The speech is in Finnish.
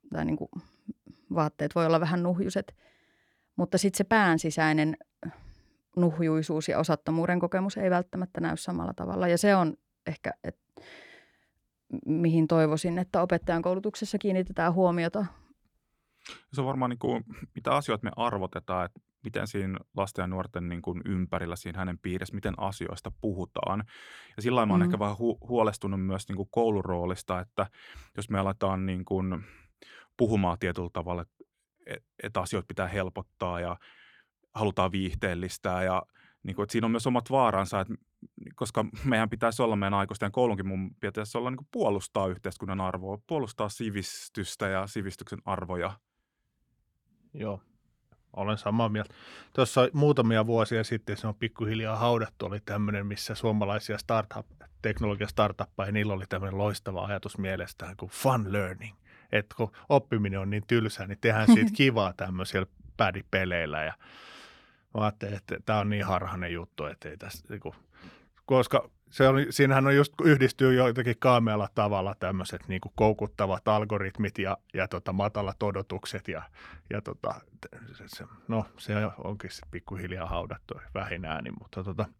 tai niin kuin vaatteet, voi olla vähän nuhjuset, mutta sitten se päänsisäinen sisäinen nuhjuisuus ja osattomuuden kokemus ei välttämättä näy samalla tavalla. Ja se on ehkä, et, mihin toivoisin, että opettajan koulutuksessa kiinnitetään huomiota. Se on varmaan niin kuin mitä asioita me arvotetaan. Että miten siinä lasten ja nuorten niin kuin ympärillä, siinä hänen piirissä, miten asioista puhutaan. Ja sillä lailla mm-hmm. mä oon ehkä vähän hu- huolestunut myös niin kuin kouluroolista, että jos me aletaan niin kuin, puhumaan tietyllä tavalla, että et asioita pitää helpottaa ja halutaan viihteellistää ja niin kuin, siinä on myös omat vaaransa, et, koska meidän pitäisi olla meidän aikuisten koulunkin, mun pitäisi olla niin kuin puolustaa yhteiskunnan arvoa, puolustaa sivistystä ja sivistyksen arvoja. Joo, olen samaa mieltä. Tuossa muutamia vuosia sitten se on pikkuhiljaa haudattu, oli tämmöinen, missä suomalaisia start-up, teknologiastartappaajia, niillä oli tämmöinen loistava ajatus mielestään niin kuin fun learning, että kun oppiminen on niin tylsää, niin tehdään siitä kivaa tämmöisillä pädipeleillä. ja mä ajattelin, että tämä on niin harhainen juttu, että ei tässä, niin koska se on, siinähän on just, kun yhdistyy joitakin kaamealla tavalla tämmöiset niin koukuttavat algoritmit ja, ja tota matalat odotukset. Ja, ja tota, se, se, no, se onkin se pikkuhiljaa haudattu vähinään. Niin, mutta, tota,